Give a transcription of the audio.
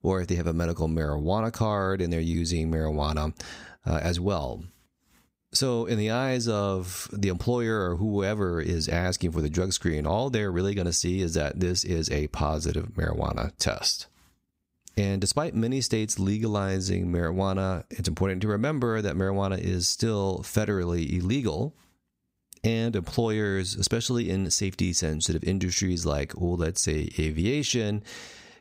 or if they have a medical marijuana card and they're using marijuana uh, as well. So, in the eyes of the employer or whoever is asking for the drug screen, all they're really going to see is that this is a positive marijuana test. And despite many states legalizing marijuana, it's important to remember that marijuana is still federally illegal. And employers, especially in safety sensitive industries like, well, let's say, aviation,